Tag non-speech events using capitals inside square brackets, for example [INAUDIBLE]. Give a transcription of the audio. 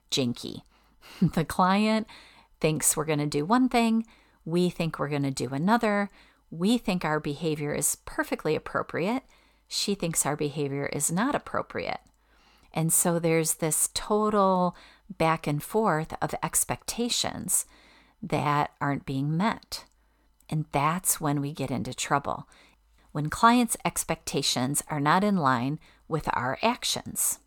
jinky [LAUGHS] the client thinks we're going to do one thing we think we're going to do another we think our behavior is perfectly appropriate she thinks our behavior is not appropriate and so there's this total back and forth of expectations that aren't being met and that's when we get into trouble when clients' expectations are not in line with our actions